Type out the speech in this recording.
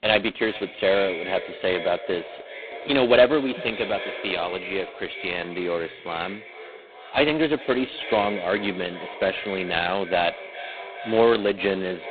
and I'd be curious what Sarah would have to say about this. You know, whatever we think about the theology of Christianity or Islam, I think there's a pretty strong argument, especially now, that more religion is